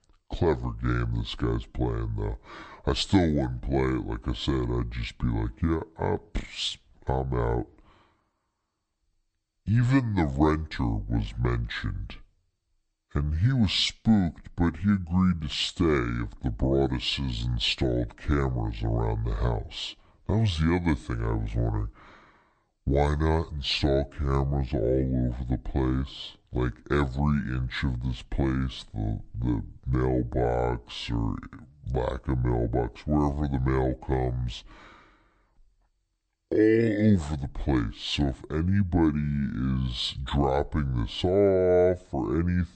Clever game this guy's playing, though. I still wouldn't play it. Like I said, I'd just be like, yeah, uh, psst, I'm out. Even the renter was mentioned, and he was spooked, but he agreed to stay if the broadest installed cameras around the house. That was the other thing I was wondering. Why not install cameras all over the place? Like every inch of this place, the, the mailbox or lack of mailbox, wherever the mail comes, all over the place. So if anybody is dropping this off or